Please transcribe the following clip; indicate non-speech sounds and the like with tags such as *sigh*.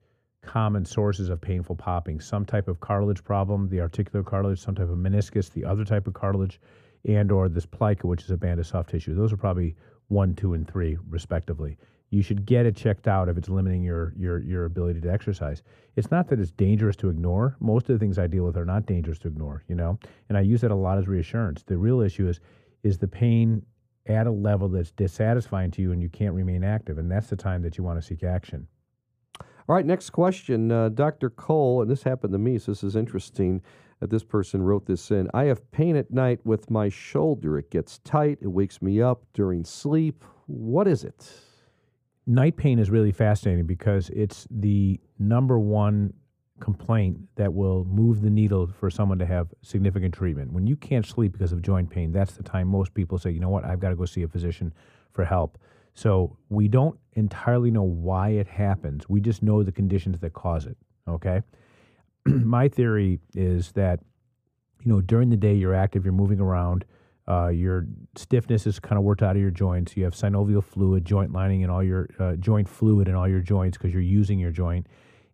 common sources of painful popping. Some type of cartilage problem, the articular cartilage, some type of meniscus, the other type of cartilage, and or this plica, which is a band of soft tissue. Those are probably one, two, and three, respectively. You should get it checked out if it's limiting your your your ability to exercise. It's not that it's dangerous to ignore. Most of the things I deal with are not dangerous to ignore, you know? And I use that a lot as reassurance. The real issue is is the pain at a level that's dissatisfying to you and you can't remain active and that's the time that you want to seek action. All right, next question. Uh, Dr. Cole, and this happened to me, so this is interesting that uh, this person wrote this in. I have pain at night with my shoulder. It gets tight, it wakes me up during sleep. What is it? Night pain is really fascinating because it's the number one complaint that will move the needle for someone to have significant treatment. When you can't sleep because of joint pain, that's the time most people say, you know what, I've got to go see a physician for help. So we don't entirely know why it happens. We just know the conditions that cause it. Okay, *clears throat* my theory is that you know during the day you're active, you're moving around, uh, your stiffness is kind of worked out of your joints. You have synovial fluid, joint lining, and all your uh, joint fluid in all your joints because you're using your joint.